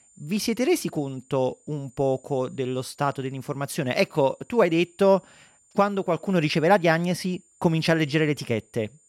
vi siete resi conto un poco dello stato dell'informazione? Ecco, tu hai detto: quando qualcuno riceve la diagnosi, comincia a leggere le etichette.